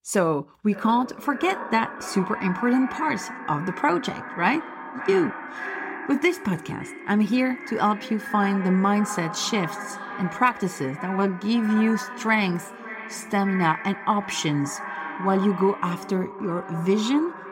So we can't forget that super important part of the project, right? You. With this podcast, I'm here to help you find the mindset shifts and practices that will give you strength, stamina, and options while you go after your vision,